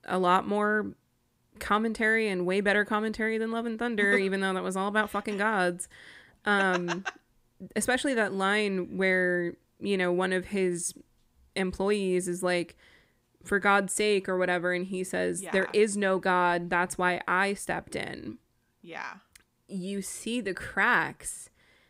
a lot more commentary and way better commentary than love and thunder even though that was all about fucking gods um, especially that line where you know one of his employees is like for god's sake or whatever and he says yeah. there is no god that's why i stepped in yeah you see the cracks